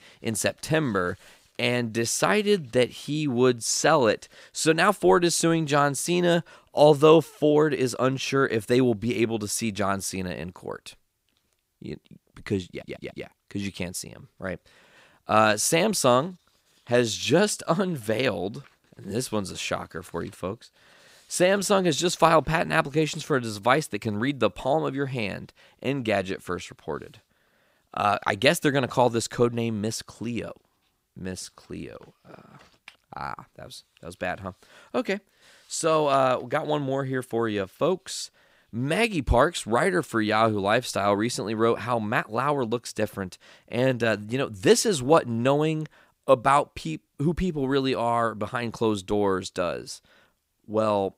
in September and decided that he would sell it. So now Ford is suing John Cena, although Ford is unsure if they will be able to see John Cena in court. You, because, yeah, because you can't see him, right? Uh, Samsung has just unveiled, and this one's a shocker for you folks. Samsung has just filed patent applications for a device that can read the palm of your hand, and gadget first reported. Uh, I guess they're going to call this codename Miss Cleo. Miss Cleo. Uh, ah, that was that was bad, huh? Okay. So uh, we got one more here for you folks. Maggie Parks, writer for Yahoo Lifestyle, recently wrote how Matt Lauer looks different, and uh, you know this is what knowing about peop- who people really are behind closed doors does. Well,